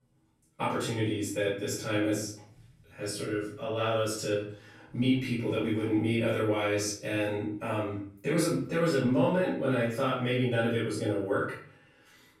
opportunities that this time has has sort of allowed us to meet people that we wouldn't meet otherwise, and. Um, there was a there was a moment when I thought maybe none of it was going to work.